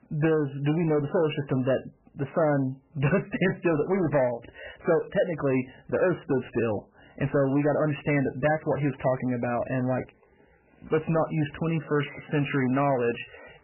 does do we know the solar system that the sun does stand still that we revolved. So technically the earth stood still. And so we got to understand that that's what he was talking about and like let's not use 21st century knowledge